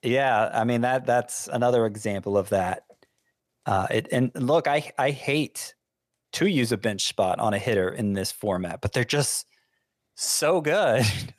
yeah. I mean that that's another example of that. Uh, it, and look, I I hate to use a bench spot on a hitter in this format, but they're just so good.